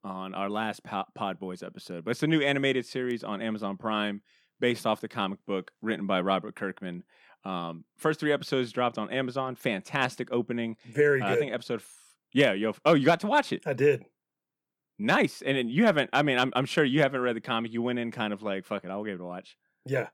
on our last Pod Boys episode. But it's a new animated series on Amazon Prime based off the comic book written by Robert Kirkman. Um, First three episodes dropped on Amazon. Fantastic opening. Very good. Uh, I think episode yeah yo oh you got to watch it. I did nice and then you haven't i mean I'm, I'm sure you haven't read the comic you went in kind of like fuck it i'll give it a watch yeah